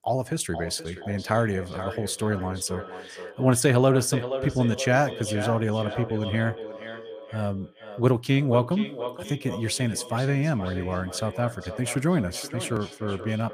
all of history, basically, the entirety of, of the whole storyline. So, I want to say hello to some people in the chat because there's already a lot of people in here. Um, Whittle King, welcome. I think it, you're saying it's 5 a.m. where you are in South Africa. Thanks for joining us. Thanks for, for being up